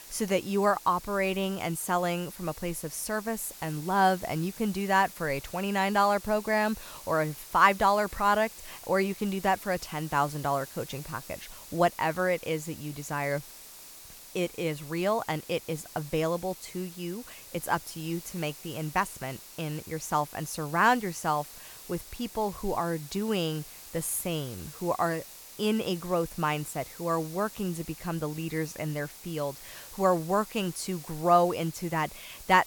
so that you are operating and selling from a place of service and love. And you can do that for a $29 program or a $5 product, or you can do that for a $10,000 coaching package, whatever it is that you desire. It is real and it is available to you. It's up to you to make the investment in yourself and surround yourself with people who are doing the same, who are in a growth mindset who are working to become the leaders in their field who are working to grow into that that